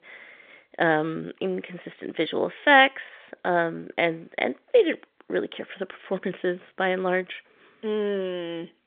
inconsistent visual effects, um, and and they didn't really care for the performances by and large. Hmm.